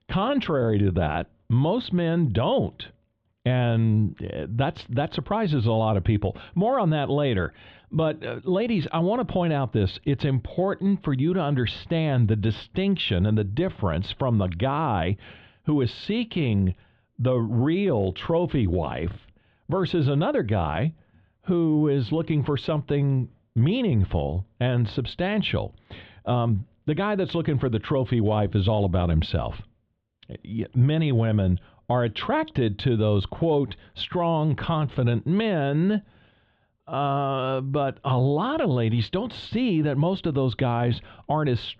contrary to that, most men don't. And that's that surprises a lot of people. More on that later. But uh, ladies, I want to point out this. It's important for you to understand the distinction and the difference from the guy who is seeking, the real trophy wife versus another guy who is looking for something meaningful and substantial um, the guy that's looking for the trophy wife is all about himself many women are attracted to those quote strong confident men uh, but a lot of ladies don't see that most of those guys aren't as